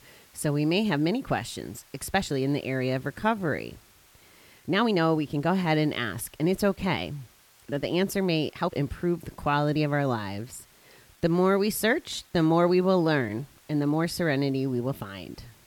so we may have many questions, especially in the area of recovery. Now we know we can go ahead and ask, and it's okay that the answer may help improve the quality of our lives. The more we search, the more we will learn, and the more serenity we will find.